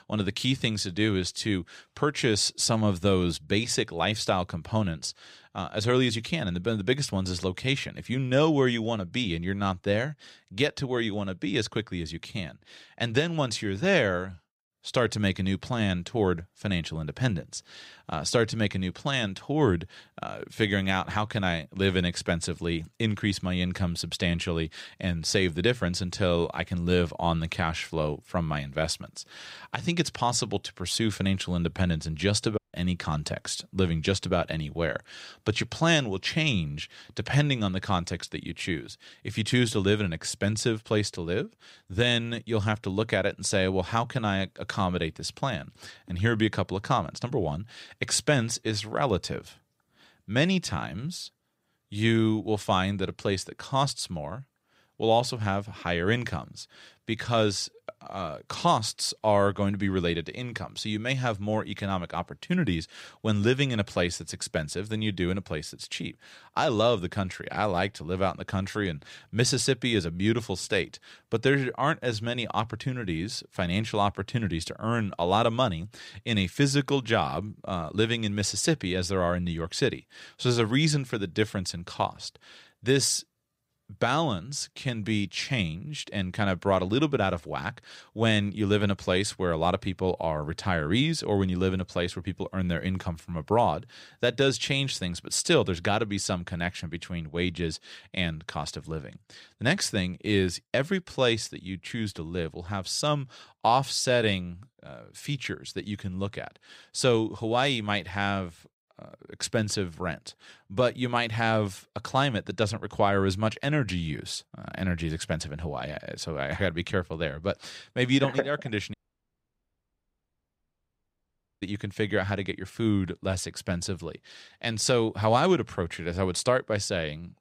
one of the key things to do is to purchase some of those basic lifestyle components uh, as early as you can. And the the biggest ones is location. If you know where you want to be and you're not there, get to where you want to be as quickly as you can. And then once you're there, start to make a new plan toward financial independence uh, start to make a new plan toward uh, figuring out how can I live inexpensively increase my income substantially and save the difference until I can live on the cash flow from my investments I think it's possible to pursue financial independence in just about any context living just about anywhere but your plan will change depending on the context that you choose if you choose to live in an expensive place to live then you'll have to look at it and say well how can I accomplish Accommodate this plan. And here would be a couple of comments. Number one, expense is relative. Many times you will find that a place that costs more will also have higher incomes because. Uh, costs are going to be related to income. So you may have more economic opportunities when living in a place that's expensive than you do in a place that's cheap. I love the country. I like to live out in the country, and Mississippi is a beautiful state. But there aren't as many opportunities, financial opportunities, to earn a lot of money in a physical job uh, living in Mississippi as there are in New York City. So there's a reason for the difference in cost. This Balance can be changed and kind of brought a little bit out of whack when you live in a place where a lot of people are retirees or when you live in a place where people earn their income from abroad. That does change things, but still, there's got to be some connection between wages and cost of living. The next thing is every place that you choose to live will have some offsetting uh, features that you can look at. So, Hawaii might have. Uh, expensive rent, but you might have a climate that doesn't require as much energy use. Uh, energy is expensive in Hawaii, so I, I gotta be careful there. But maybe you don't need air conditioning that you can figure out how to get your food less expensively. And so, how I would approach it is I would start by saying,